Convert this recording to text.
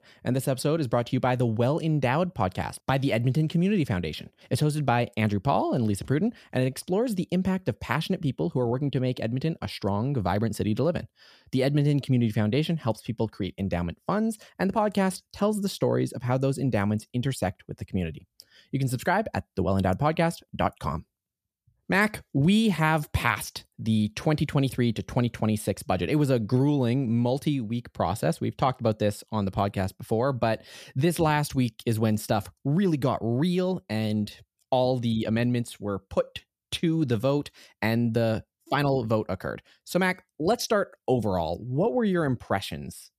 and this episode is brought to you by the well-endowed podcast by the edmonton community foundation it's hosted by andrew paul and lisa pruden and it explores the impact of passionate people who are working to make edmonton a strong vibrant city to live in the edmonton community foundation helps people create endowment funds and the podcast tells the stories of how those endowments intersect with the community you can subscribe at thewellendowedpodcast.com mac we have passed the 2023 to 2026 budget it was a grueling multi-week process we've talked about this on the podcast before but this last week is when stuff really got real and all the amendments were put to the vote and the final vote occurred. So Mac, Let's start overall. What were your impressions?